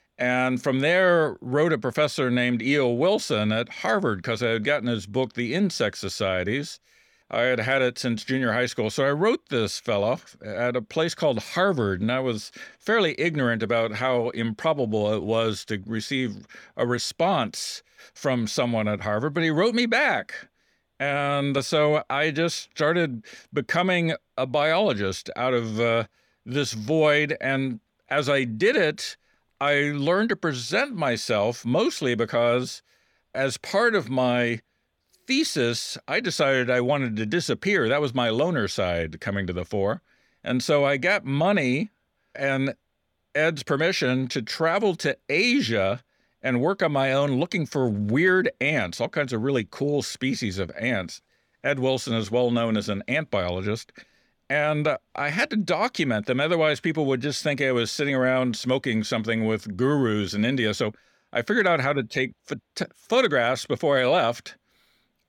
and from there wrote a professor named e.o wilson at harvard because i had gotten his book the insect societies i had had it since junior high school so i wrote this fellow at a place called harvard and i was fairly ignorant about how improbable it was to receive a response from someone at harvard but he wrote me back and so i just started becoming a biologist out of uh, this void and as i did it I learned to present myself mostly because, as part of my thesis, I decided I wanted to disappear. That was my loner side coming to the fore. And so I got money and Ed's permission to travel to Asia and work on my own looking for weird ants, all kinds of really cool species of ants. Ed Wilson is well known as an ant biologist and i had to document them otherwise people would just think i was sitting around smoking something with gurus in india so i figured out how to take photographs before i left